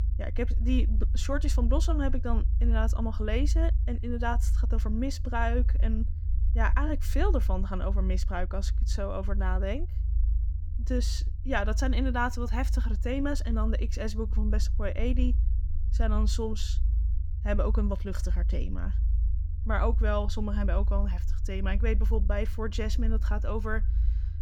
Ja, ik heb die b- soortjes van Blossom heb ik dan inderdaad allemaal gelezen. En inderdaad, het gaat over misbruik. En ja, eigenlijk veel ervan gaan over misbruik, als ik het zo over nadenk. Dus ja, dat zijn inderdaad wat heftigere thema's. En dan de XS-boeken van Beste Kooi Edie zijn dan soms... Hebben ook een wat luchtiger thema. Maar ook wel, sommige hebben ook wel een heftig thema. Ik weet bijvoorbeeld bij For Jasmine, dat gaat over...